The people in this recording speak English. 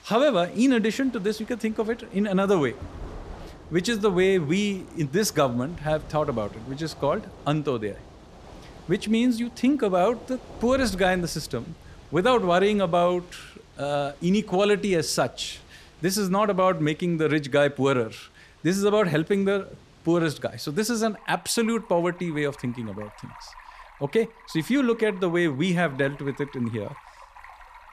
however in addition to this we can think of it in another way which is the way we in this government have thought about it which is called antodai which means you think about the poorest guy in the system without worrying about uh, inequality as such this is not about making the rich guy poorer this is about helping the poorest guy so this is an absolute poverty way of thinking about things okay so if you look at the way we have dealt with it in here